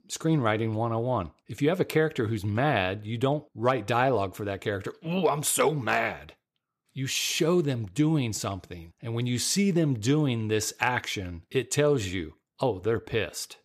screenwriting 101 if you have a character who's mad you don't write dialogue for that character oh i'm so mad you show them doing something and when you see them doing this action it tells you oh they're pissed